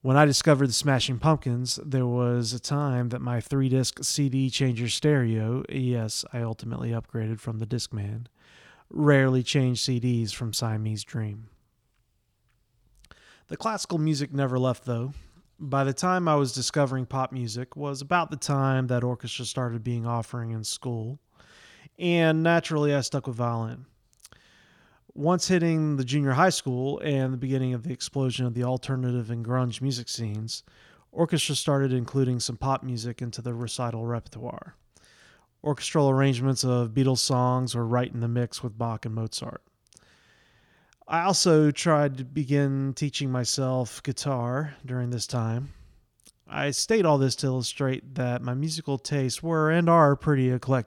When I discovered the Smashing Pumpkins, there was a time that my three-disc CD changer stereo, yes, I ultimately upgraded from the Discman, rarely changed CDs from Siamese Dream. The classical music never left, though. By the time I was discovering pop music was about the time that orchestra started being offering in school. And naturally, I stuck with violin. Once hitting the junior high school and the beginning of the explosion of the alternative and grunge music scenes, orchestra started including some pop music into the recital repertoire. Orchestral arrangements of Beatles songs were right in the mix with Bach and Mozart. I also tried to begin teaching myself guitar during this time. I state all this to illustrate that my musical tastes were and are pretty